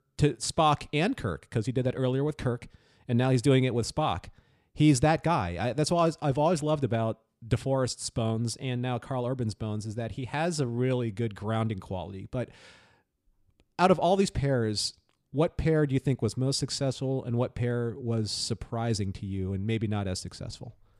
to Spock and Kirk, because he did that earlier with Kirk, and now he's doing it with Spock. He's that guy. I, that's what I've always loved about DeForest's Bones, and now carl Urban's Bones is that he has a really good grounding quality. But out of all these pairs. What pair do you think was most successful, and what pair was surprising to you, and maybe not as successful?